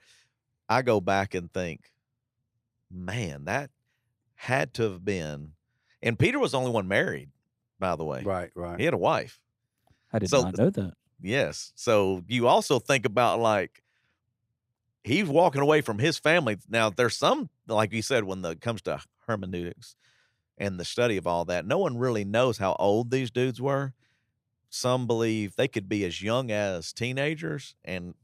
I go back and think, man, that had to have been, and Peter was the only one married, by the way. Right, right. He had a wife. I didn't so, know that. Yes. So you also think about like he's walking away from his family now there's some like you said when the it comes to hermeneutics and the study of all that no one really knows how old these dudes were. Some believe they could be as young as teenagers and